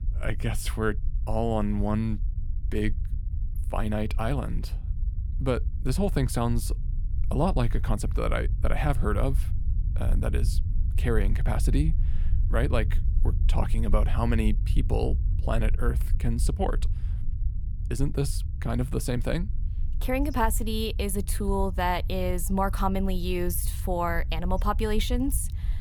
I guess we're all on one big finite island. But this whole thing sounds a lot like a concept that I that I have heard of, and uh, that is carrying capacity, right? Like we're talking about how many people planet earth can support. Isn't this kind of the same thing? Carrying capacity is a tool that is more commonly used for animal populations,